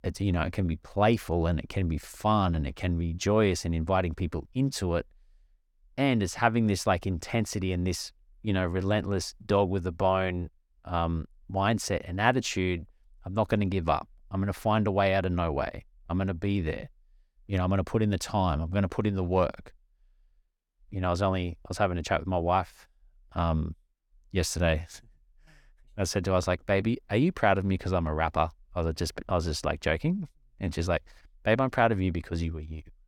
it's, you know, it can be playful and it can be fun and it can be joyous and inviting people into it. And it's having this like intensity and this, you know, relentless dog with a bone um, mindset and attitude. I'm not going to give up. I'm going to find a way out of no way. I'm going to be there. You know, I'm going to put in the time. I'm going to put in the work. You know, I was only, I was having a chat with my wife um, yesterday. I said to her, I was like, baby, are you proud of me? Because I'm a rapper. I was just, I was just like joking. And she's like, babe, I'm proud of you because you were you.